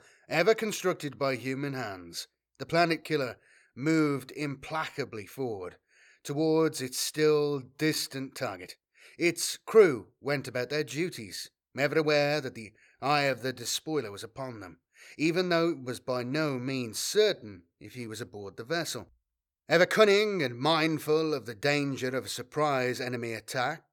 ever constructed by human hands, the Planet Killer moved implacably forward, towards its still distant target. Its crew went about their duties, ever aware that the eye of the Despoiler was upon them, even though it was by no means certain if he was aboard the vessel. Ever cunning and mindful of the danger of a surprise enemy attack,